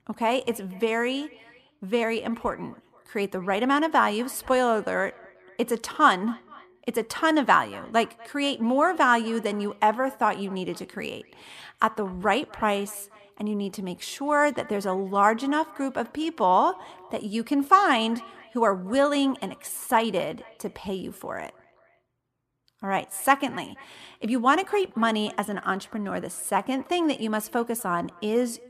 okay? It's very very important. Create the right amount of value, spoiler alert, it's a ton. It's a ton of value. Like, create more value than you ever thought you needed to create at the right price. And you need to make sure that there's a large enough group of people that you can find who are willing and excited to pay you for it. All right. Secondly, if you want to create money as an entrepreneur, the second thing that you must focus on is